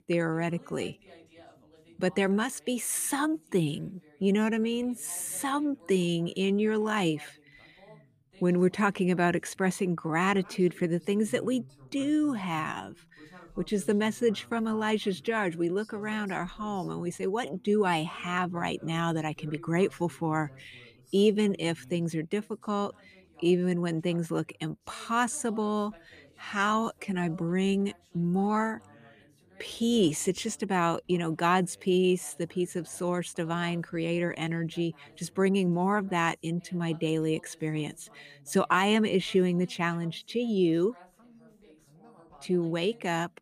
theoretically but there must be something you know what i mean something in your life when we're talking about expressing gratitude for the things that we do have which is the message from Elijah's charge we look around our home and we say what do i have right now that i can be grateful for even if things are difficult even when things look impossible how can i bring more peace it's just about you know God's peace the peace of source divine creator energy just bringing more of that into my daily experience. So I am issuing the challenge to you to wake up